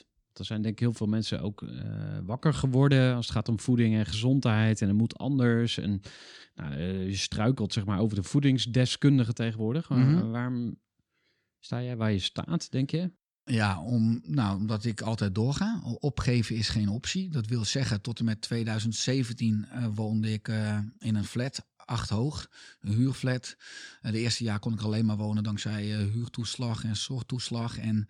Er zijn, denk ik, heel veel mensen ook uh, wakker geworden als het gaat om voeding en gezondheid. En het moet anders. En nou, uh, je struikelt zeg maar, over de voedingsdeskundigen tegenwoordig. Mm-hmm. Uh, waar sta jij, waar je staat, denk je? Ja, om, nou, omdat ik altijd doorga. Opgeven is geen optie. Dat wil zeggen, tot en met 2017 uh, woonde ik uh, in een flat acht hoog, een huurflat. De eerste jaar kon ik alleen maar wonen dankzij huurtoeslag en zorgtoeslag. En